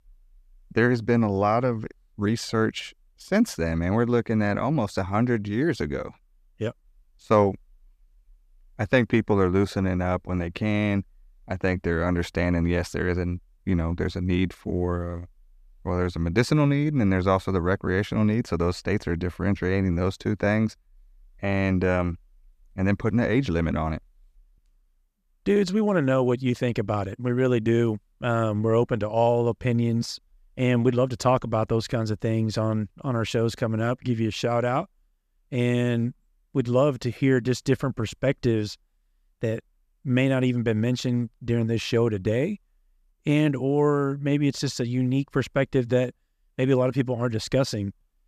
there has been a lot of research since then, and we're looking at almost a hundred years ago. Yep. So, I think people are loosening up when they can. I think they're understanding. Yes, there is an you know, there's a need for, uh, well, there's a medicinal need, and then there's also the recreational need. So those states are differentiating those two things, and, um, and then putting an the age limit on it. Dudes, we want to know what you think about it. We really do. Um, we're open to all opinions, and we'd love to talk about those kinds of things on on our shows coming up. Give you a shout out, and we'd love to hear just different perspectives that may not even been mentioned during this show today and or maybe it's just a unique perspective that maybe a lot of people aren't discussing